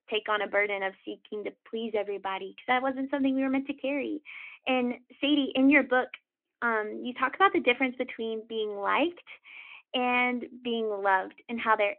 take on a burden of seeking to please everybody because that wasn't something we were meant to carry. And Sadie, in your book. Um, you talk about the difference between being liked and being loved and how there